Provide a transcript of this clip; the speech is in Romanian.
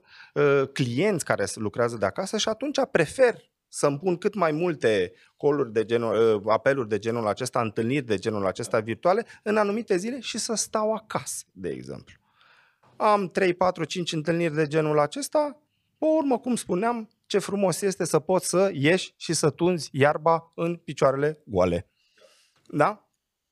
clienți care lucrează de acasă și atunci prefer să-mi pun cât mai multe de genul, apeluri de genul acesta, întâlniri de genul acesta, virtuale, în anumite zile și să stau acasă, de exemplu. Am 3, 4, 5 întâlniri de genul acesta. Pe urmă, cum spuneam, ce frumos este să poți să ieși și să tunzi iarba în picioarele goale. Da?